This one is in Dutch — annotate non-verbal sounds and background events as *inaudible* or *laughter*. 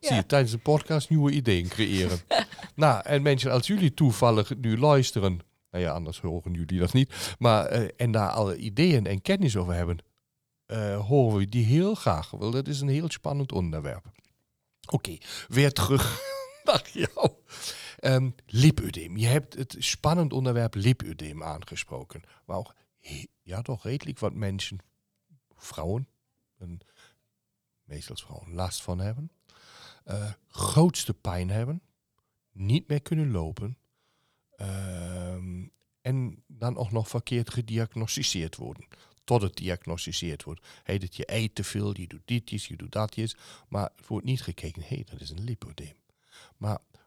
zie, je, tijdens de podcast nieuwe ideeën creëren. *laughs* nou, en mensen, als jullie toevallig nu luisteren, nou ja, anders horen jullie dat niet, maar uh, en daar al ideeën en kennis over hebben, uh, horen we die heel graag. Want well, dat is een heel spannend onderwerp. Oké, okay. weer g- terug. *laughs* naar jou. Um, lipödem. Je hebt het spannend onderwerp lipödem aangesproken. maar ook he, ja, toch, redelijk wat mensen, vrouwen, en, meestal vrouwen, last van hebben. Uh, grootste pijn hebben. Niet meer kunnen lopen. Uh, en dan ook nog verkeerd gediagnosticeerd worden. Tot het diagnosticeerd wordt. Hey, dat je eet te veel, je doet ditjes, je doet datjes. Maar voor wordt niet gekeken, hé, hey, dat is een lipödem. Maar.